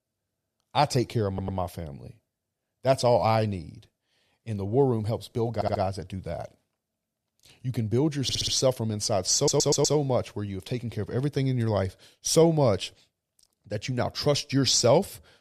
I take care of my family. That's all I need. And the war room helps build guys that do that. You can build yourself from inside so much where you have taken care of everything in your life so much that you now trust yourself